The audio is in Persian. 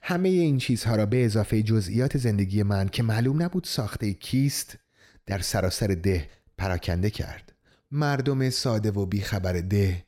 همه این چیزها را به اضافه جزئیات زندگی من که معلوم نبود ساخته کیست در سراسر ده پراکنده کرد مردم ساده و بیخبر ده